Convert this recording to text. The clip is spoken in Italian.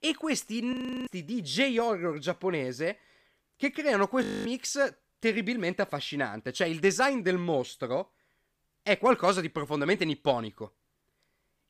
e questi innesti di J-horror giapponese che creano questo mix terribilmente affascinante. Cioè il design del mostro è qualcosa di profondamente nipponico